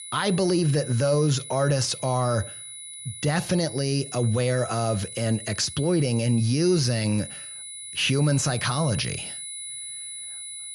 i believe that those artists are Definitely aware of and exploiting and using human psychology.